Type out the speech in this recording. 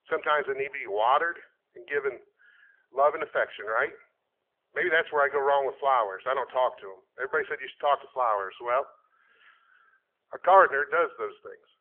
Sometimes they need to be watered and given love and affection, right? Maybe that's where I go wrong with flowers. I don't talk to them. Everybody said you should talk to flowers. Well, a gardener does those things.